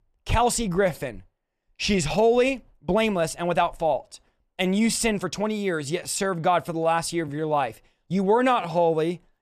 Kelsey Griffin. She's holy, blameless, and without fault. And you sinned for 20 years, yet served God for the last year of your life. You were not holy,